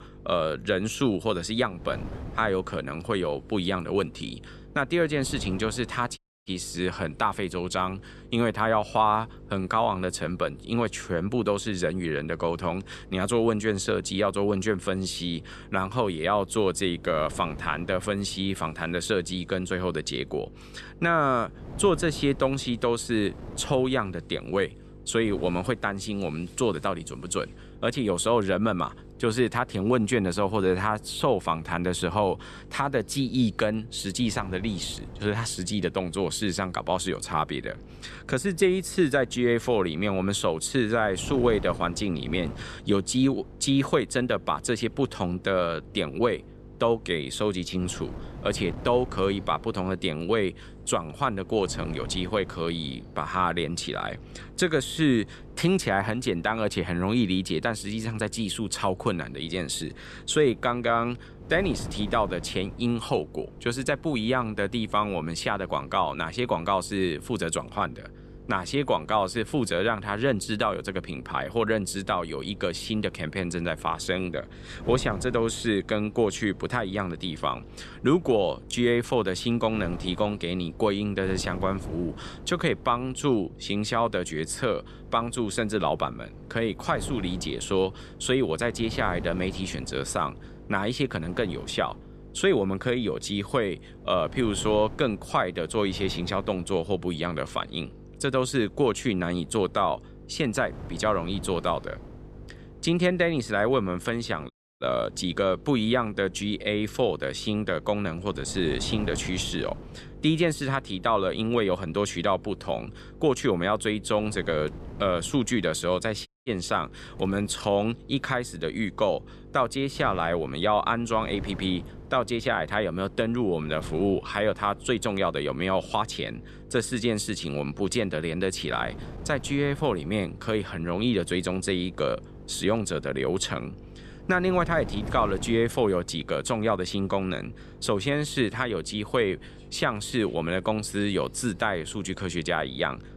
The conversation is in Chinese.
呃人数，或者是样本，它有可能会有不一样的问题。那第二件事情就是，它其实很大费周章，因为它要花很高昂的成本，因为全部都是人与人的沟通，你要做问卷设计，要做问卷分析，然后也要做这个访谈的分析、访谈的设计跟最后的结果。那做这些东西都是抽样的点位，所以我们会担心我们做的到底准不准，而且有时候人们嘛。就是他填问卷的时候，或者他受访谈的时候，他的记忆跟实际上的历史，就是他实际的动作，事实上搞不好是有差别的。可是这一次在 GA4 里面，我们首次在数位的环境里面，有机机会真的把这些不同的点位都给收集清楚，而且都可以把不同的点位。转换的过程有机会可以把它连起来，这个是听起来很简单，而且很容易理解，但实际上在技术超困难的一件事。所以刚刚 Dennis 提到的前因后果，就是在不一样的地方，我们下的广告，哪些广告是负责转换的？哪些广告是负责让他认知到有这个品牌，或认知到有一个新的 campaign 正在发生的？我想这都是跟过去不太一样的地方。如果 GA4 的新功能提供给你过因的相关服务，就可以帮助行销的决策，帮助甚至老板们可以快速理解说，所以我在接下来的媒体选择上，哪一些可能更有效？所以我们可以有机会，呃，譬如说更快的做一些行销动作或不一样的反应。这都是过去难以做到，现在比较容易做到的。今天，Dennis 来为我们分享了几个不一样的 GA4 的新的功能或者是新的趋势哦。第一件事，他提到了，因为有很多渠道不同，过去我们要追踪这个。呃，数据的时候在线上，我们从一开始的预购到接下来我们要安装 APP，到接下来它有没有登录我们的服务，还有它最重要的有没有花钱，这四件事情我们不见得连得起来，在 GA four 里面可以很容易的追踪这一个使用者的流程。那另外，他也提高了 GA Four 有几个重要的新功能。首先是它有机会，像是我们的公司有自带数据科学家一样